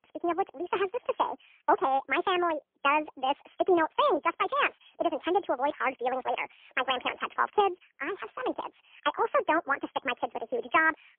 speaking of which, Lisa has this to say Okay, my family does this sticky note thing just by chance. It is intended to avoid hard feelings later. My grandparents had 12 kids. I have seven kids. I also don't want to stick my kids with a huge job.